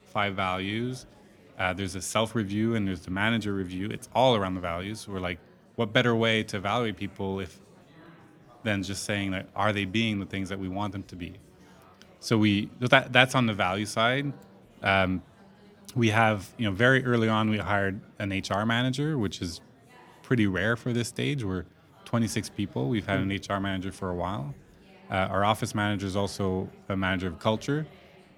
five values? Uh, there's a self review and there's the manager review. It's all around the values. So we're like, what better way to evaluate people if than just saying that are they being the things that we want them to be? So we that that's on the value side. Um, we have, you know, very early on, we hired an HR manager, which is pretty rare for this stage. We're 26 people. We've had an HR manager for a while. Uh, our office manager is also a manager of culture.